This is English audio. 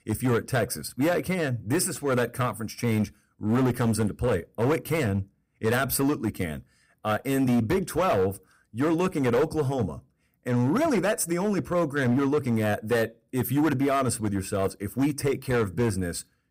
if you're at Texas. Well, yeah, it can. This is where that conference change really comes into play. Oh, it can. It absolutely can. Uh, in the Big 12, you're looking at Oklahoma. And really, that's the only program you're looking at that, if you were to be honest with yourselves, if we take care of business,